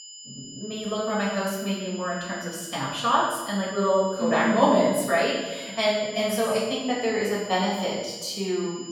me look around my house maybe more in terms of snapshots and like little kodak mm. moments right and yes. and so i think that there is a benefit to